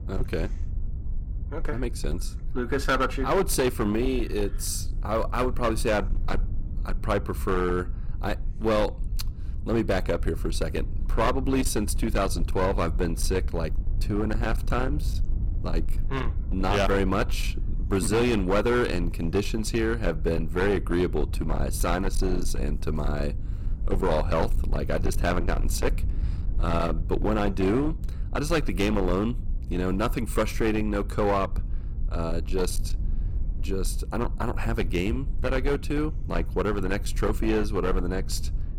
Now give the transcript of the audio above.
okay okay that makes sense lucas how about you i would say for me it's i, I would probably say I'd, I, I'd probably prefer i well let me back up here for a second probably since 2012 i've been sick like two and a half times like mm. not yeah. very much brazilian mm-hmm. weather and conditions here have been very agreeable to my sinuses and to my overall health like i just haven't gotten sick uh, but when i do i just like the game alone you know nothing frustrating no co-op uh, just just i don't i don't have a game that i go to like whatever the next trophy is whatever the next